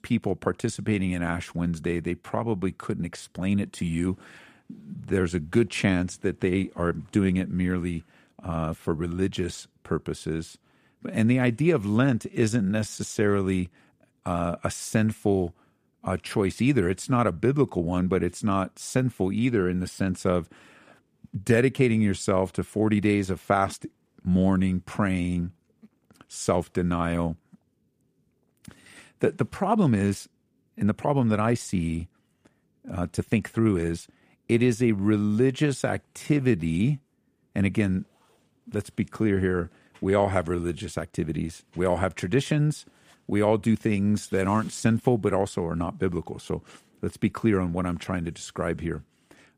people participating in Ash Wednesday, they probably couldn't explain it to you. There's a good chance that they are doing it merely uh, for religious purposes. And the idea of Lent isn't necessarily uh, a sinful uh, choice either. It's not a biblical one, but it's not sinful either in the sense of, Dedicating yourself to 40 days of fast, mourning, praying, self denial. The, the problem is, and the problem that I see uh, to think through is it is a religious activity. And again, let's be clear here we all have religious activities, we all have traditions, we all do things that aren't sinful, but also are not biblical. So let's be clear on what I'm trying to describe here.